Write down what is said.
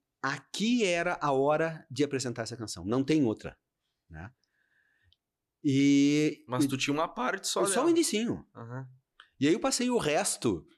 aqui era a hora de apresentar essa canção. Não tem outra. Né? E, Mas tu e, tinha uma parte só. Olhava. Só o um início. Uhum. E aí eu passei o resto